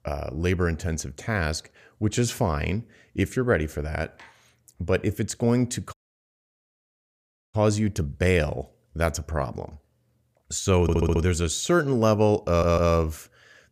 uh, labor intensive task, which is fine if you're ready for that. But if it's going to cause you to bail, that's a problem. So there's a certain level of,